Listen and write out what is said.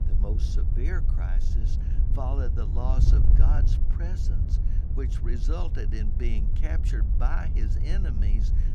The most severe crisis followed the loss of God's presence, which resulted in being captured by his enemies,